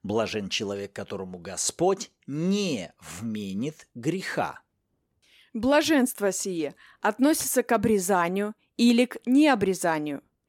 Блажен человек, которому Господь не вменит греха. Блаженство сие относится к обрезанию или к необрезанию.